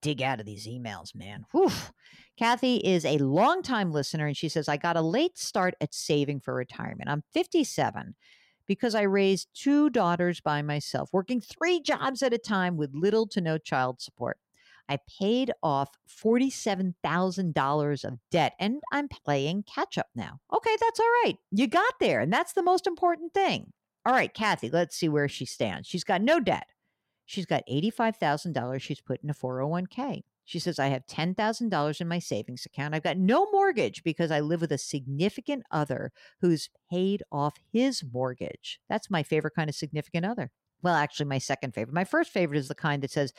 dig out of these emails, man. Whew. Kathy is a longtime listener and she says, I got a late start at saving for retirement. I'm 57. Because I raised two daughters by myself, working three jobs at a time with little to no child support. I paid off $47,000 of debt and I'm playing catch up now. Okay, that's all right. You got there and that's the most important thing. All right, Kathy, let's see where she stands. She's got no debt, she's got $85,000 she's put in a 401k. She says, I have $10,000 in my savings account. I've got no mortgage because I live with a significant other who's paid off his mortgage. That's my favorite kind of significant other. Well, actually, my second favorite. My first favorite is the kind that says,